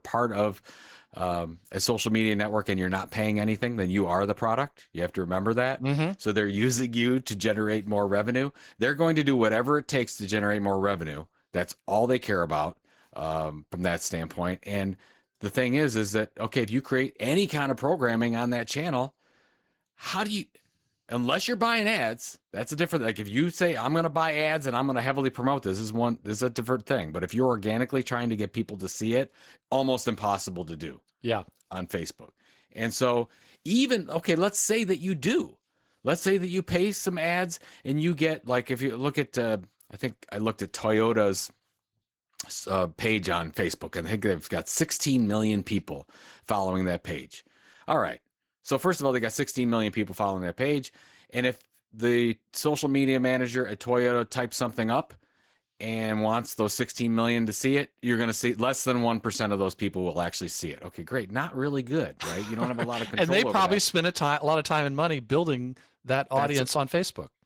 part of. Um, a social media network, and you're not paying anything, then you are the product. You have to remember that. Mm-hmm. So they're using you to generate more revenue. They're going to do whatever it takes to generate more revenue. That's all they care about um, from that standpoint. And the thing is, is that, okay, if you create any kind of programming on that channel, how do you. Unless you're buying ads, that's a different. Like if you say I'm going to buy ads and I'm going to heavily promote this, this, is one, this is a different thing. But if you're organically trying to get people to see it, almost impossible to do. Yeah, on Facebook. And so even okay, let's say that you do. Let's say that you pay some ads and you get like if you look at uh, I think I looked at Toyota's uh, page on Facebook and I think they've got 16 million people following that page. All right. So first of all, they got 16 million people following their page, and if the social media manager at Toyota types something up and wants those 16 million to see it, you're going to see less than one percent of those people will actually see it. Okay, great, not really good, right? You don't have a lot of control. and they over probably that. spent a, ty- a lot of time and money building that That's audience it. on Facebook.